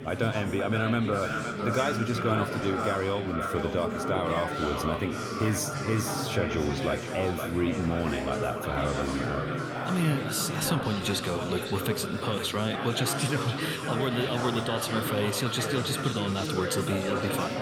I don't envy. I mean, I remember the guys were just going off to do Gary Oldman for the Darkest Hour afterwards, and I think his his schedule was like every morning like that for however long it was. I mean at some point you just go look we'll fix it in post right we'll just you know I'll wear the I'll wear the dots in my face you'll just you'll just put it on afterwards it'll be it'll be fine